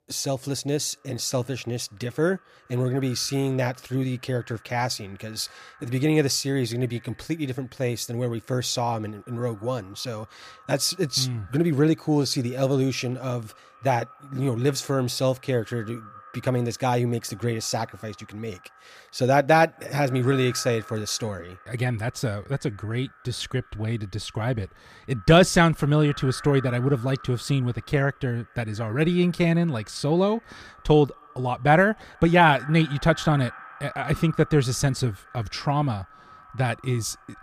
selflessness and selfishness differ, and we're going to be seeing that through the character of Cassian, because at the beginning of the series, he's going to be a completely different place than where we first saw him in, in Rogue One. So that's it's mm. going to be really cool to see the evolution of that you know lives for himself character. To, becoming this guy who makes the greatest sacrifice you can make so that that has me really excited for this story again that's a that's a great descript way to describe it. It does sound familiar to a story that I would have liked to have seen with a character that is already in Canon like solo told a lot better but yeah, Nate, you touched on it I think that there's a sense of of trauma that is